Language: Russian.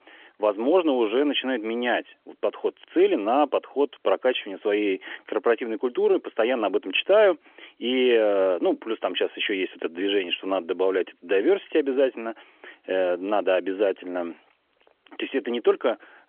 возможно, уже начинают менять подход цели на подход прокачивания своей корпоративной культуры. Постоянно об этом читаю. И, ну, плюс там сейчас еще есть вот это движение: что надо добавлять это diversity обязательно. Надо обязательно то есть это не только,